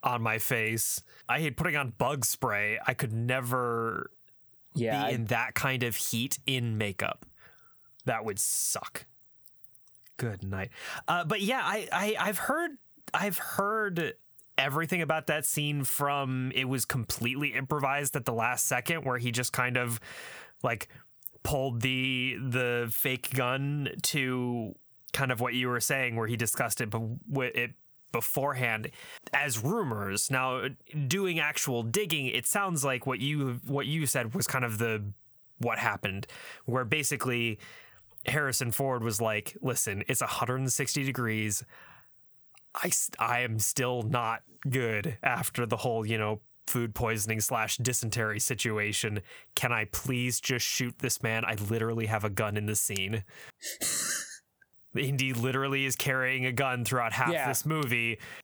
on my face i hate putting on bug spray i could never yeah, be I'm... in that kind of heat in makeup that would suck good night uh, but yeah i, I i've heard I've heard everything about that scene. From it was completely improvised at the last second, where he just kind of like pulled the the fake gun to kind of what you were saying, where he discussed it but it beforehand as rumors. Now, doing actual digging, it sounds like what you what you said was kind of the what happened, where basically Harrison Ford was like, "Listen, it's one hundred and sixty degrees." I, I am still not good after the whole you know food poisoning slash dysentery situation can i please just shoot this man i literally have a gun in the scene Indy literally is carrying a gun throughout half yeah. this movie